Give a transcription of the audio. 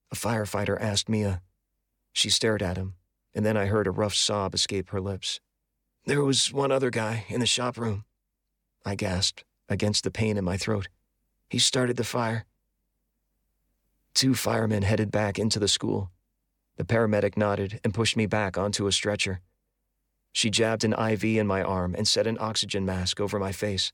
A firefighter asked Mia. She stared at him, and then I heard a rough sob escape her lips. There was one other guy in the shop room, I gasped, against the pain in my throat. He started the fire. Two firemen headed back into the school. The paramedic nodded and pushed me back onto a stretcher. She jabbed an IV in my arm and set an oxygen mask over my face.